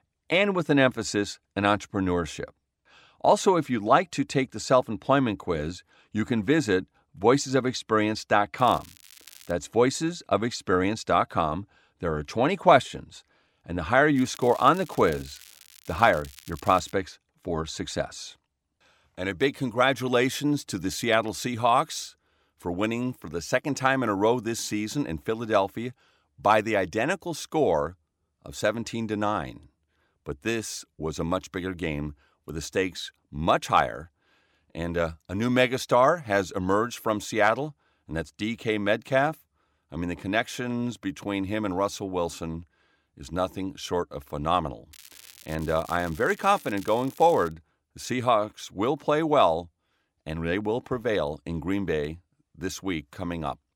and with an emphasis in entrepreneurship. Also, if you'd like to take the self-employment quiz, you can visit voicesofexperience.com. That's voicesofexperience.com. There are 20 questions, and the higher you score on the quiz, the higher your prospects for success. And a big congratulations to the Seattle Seahawks for winning for the second time in a row this season in philadelphia by the identical score of 17 to 9. but this was a much bigger game with the stakes much higher. and uh, a new megastar has emerged from seattle, and that's d.k. medcalf. i mean, the connections between him and russell wilson is nothing short of phenomenal. and uh, i am very confident going forward the seahawks will play well and they will prevail in green bay this week coming up